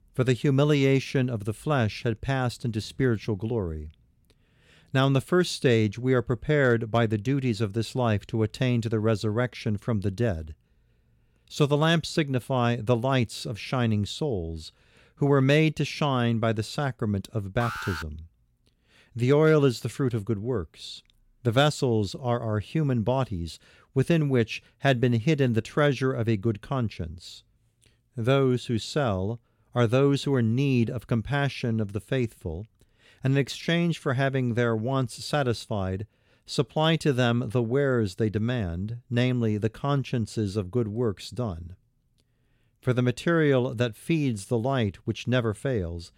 for the humiliation of the flesh had passed into spiritual glory. Now in the first stage we are prepared by the duties of this life to attain to the resurrection from the dead. So the lamps signify the lights of shining souls, who were made to shine by the sacrament of baptism. The oil is the fruit of good works. The vessels are our human bodies, within which had been hidden the treasure of a good conscience. Those who sell are those who are in need of compassion of the faithful and in exchange for having their wants satisfied, supply to them the wares they demand, namely, the consciences of good works done. For the material that feeds the light which never fails